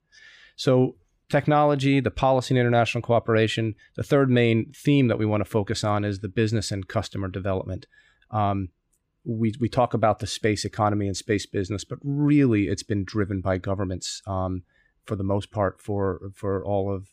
so technology the policy and international cooperation the third main theme that we want to focus on is the business and customer development um, we, we talk about the space economy and space business but really it's been driven by governments um, for the most part for for all of